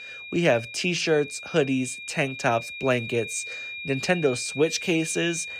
We have t shirts, hoodies, tank tops, blankets, Nintendo Switch cases,